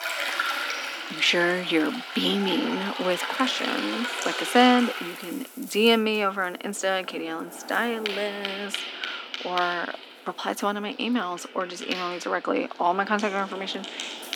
I'm sure you're beaming with questions. Like I said, you can DM me over on Insta, Katie Allen Stylist, or reply to one of my emails, or just email me directly. All my contact information is